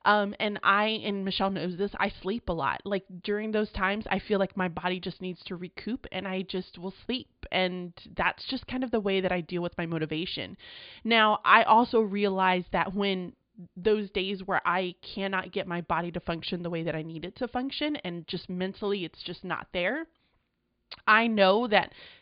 Um, and I, and Michelle knows this, I sleep a lot. Like during those times, I feel like my body just needs to recoup and I just will sleep. And that's just kind of the way that I deal with my motivation. Now, I also realize that when those days where I cannot get my body to function the way that I need it to function and just mentally it's just not there. I know that